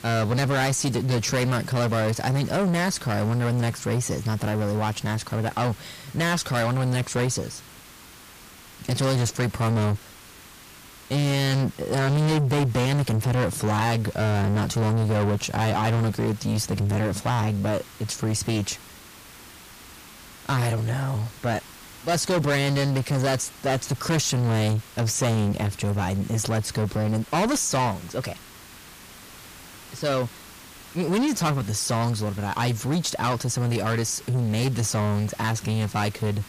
Uh, whenever I see the, the trademark color bars, I think, oh, NASCAR. I wonder when the next race is. Not that I really watch NASCAR, but I, oh, NASCAR. I wonder when the next race is. It's really just free promo, and I mean they they banned the Confederate flag uh, not too long ago, which I, I don't agree with the use of the Confederate flag, but it's free speech. I don't know, but let's go Brandon because that's that's the Christian way of saying F Joe Biden is let's go Brandon. All the songs, okay. So we need to talk about the songs a little bit. I've reached out to some of the artists who made the songs, asking if I could.